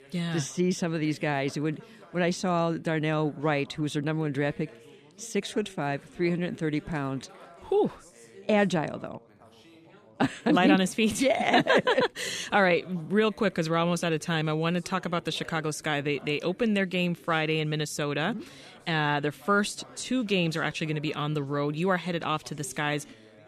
yeah. to see some of these guys. When, when I saw Darnell Wright, who was their number one draft pick, six foot five, 330 pounds, Whew. agile though. Light on his feet. Yeah. All right, real quick, because we're almost out of time, I want to talk about the Chicago Sky. They, they opened their game Friday in Minnesota. Mm-hmm. Uh, their first two games are actually going to be on the road. You are headed off to the skies.